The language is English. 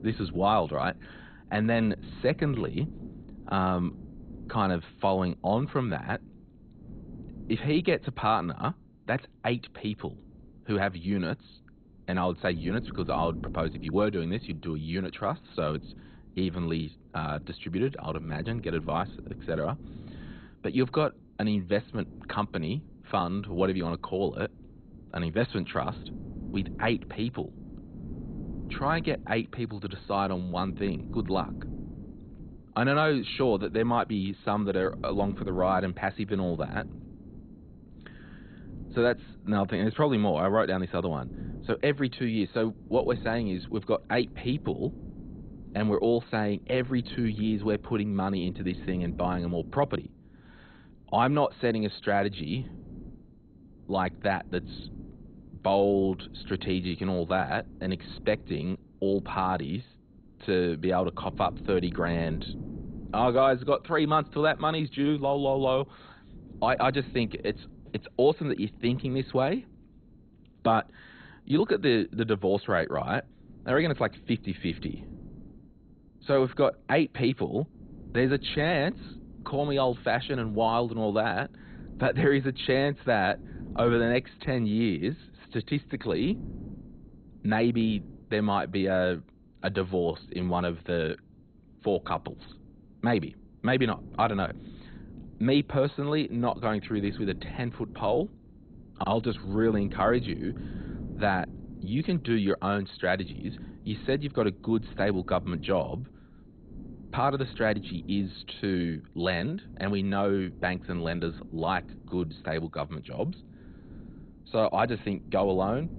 this is wild, right? And then, secondly, um, kind of following on from that, if he gets a partner, that's eight people who have units and i would say units because i would propose if you were doing this you'd do a unit trust so it's evenly uh, distributed i would imagine get advice etc but you've got an investment company fund whatever you want to call it an investment trust with eight people try and get eight people to decide on one thing good luck and i don't know sure that there might be some that are along for the ride and passive and all that so that's another thing there's probably more i wrote down this other one so every two years. So what we're saying is we've got eight people, and we're all saying every two years we're putting money into this thing and buying them all property. I'm not setting a strategy like that that's bold, strategic, and all that, and expecting all parties to be able to cough up 30 grand. Oh guys, we've got three months till that money's due. Low, low, low. I, I just think it's it's awesome that you're thinking this way. But you look at the, the divorce rate, right? I reckon it's like 50-50. So, we've got eight people. There's a chance, call me old-fashioned and wild and all that, that there is a chance that over the next 10 years, statistically, maybe there might be a, a divorce in one of the four couples. Maybe. Maybe not. I don't know. Me personally, not going through this with a 10-foot pole, I'll just really encourage you. That you can do your own strategies. You said you've got a good, stable government job. Part of the strategy is to lend, and we know banks and lenders like good, stable government jobs. So I just think go alone,